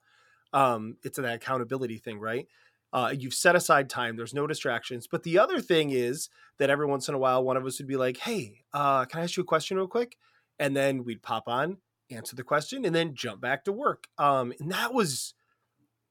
Um, it's an accountability thing, right? Uh, you've set aside time, there's no distractions. But the other thing is that every once in a while one of us would be like, "Hey, uh, can I ask you a question real quick?" And then we'd pop on, answer the question, and then jump back to work. Um, and that was